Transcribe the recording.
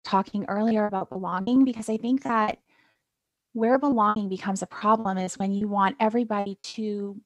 talking earlier about belonging, because I think that where belonging becomes a problem is when you want everybody to